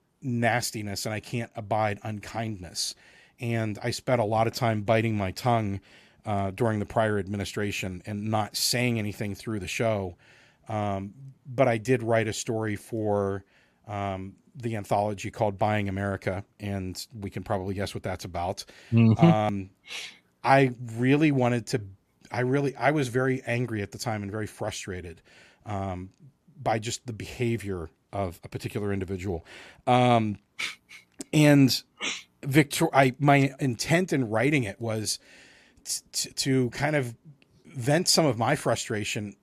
nastiness and I can't abide unkindness. And I spent a lot of time biting my tongue uh, during the prior administration and not saying anything through the show. Um, but I did write a story for um, the anthology called Buying America. And we can probably guess what that's about. Mm-hmm. Um, I really wanted to, I really, I was very angry at the time and very frustrated. Um, by just the behavior of a particular individual um, and victoria my intent in writing it was t- to kind of vent some of my frustration